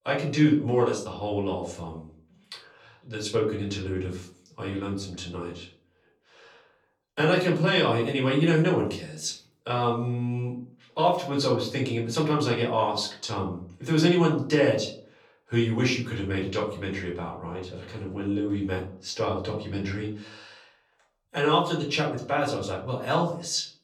I can do more or less the whole of um, the spoken interlude of "Are You Lonesome Tonight." And I can play I, anyway. You know, no one cares. Um, afterwards, I was thinking. But sometimes I get asked um, if there was anyone dead who you wish you could have made a documentary about, right? A kind of when Louis met style documentary. And after the chat with Baz, I was like, well, Elvis.